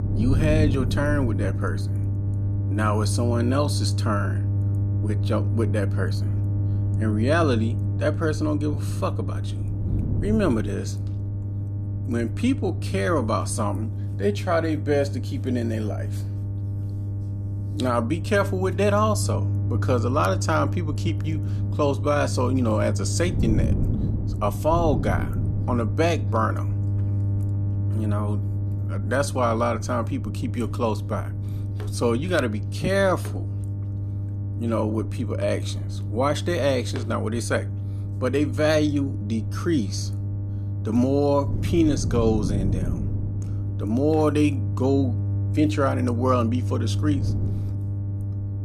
you had your turn with that person now it's someone else's turn with your, with that person in reality that person don't give a fuck about you remember this when people care about something they try their best to keep it in their life now be careful with that also because a lot of time people keep you close by so you know as a safety net a fall guy on the back burner, you know, that's why a lot of time people keep you close by. So you gotta be careful, you know, with people's actions. Watch their actions, not what they say, but they value decrease the more penis goes in them, the more they go venture out in the world and be for the streets.